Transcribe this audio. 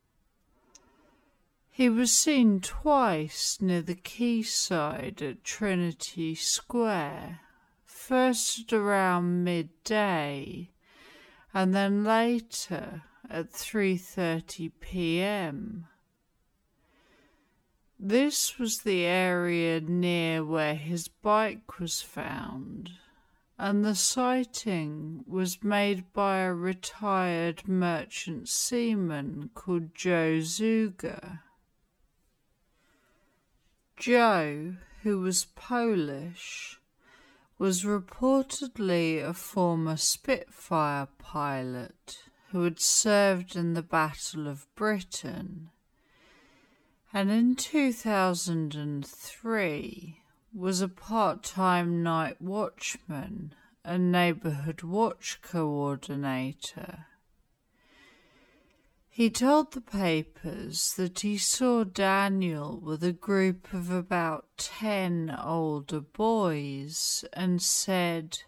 He was seen twice near the quayside at Trinity Square, first at around midday, and then later at 3.30pm. This was the area near where his bike was found, and the sighting was made by a retired merchant seaman called Joe Zuger. Joe, who was Polish, was reportedly a former Spitfire pilot who had served in the Battle of Britain, and in 2003 was a part time night watchman and neighborhood watch coordinator. He told the papers that he saw Daniel with a group of about 10 older boys and said,